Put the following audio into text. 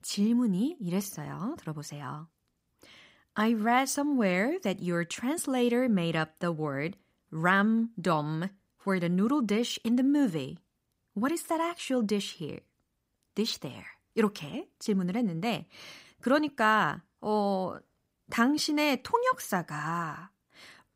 질문이 이랬어요. 들어보세요. I read somewhere that your translator made up the word ram-dom for the noodle dish in the movie. What is that actual dish here? Dish there. 이렇게 질문을 했는데, 그러니까, 어, 당신의 통역사가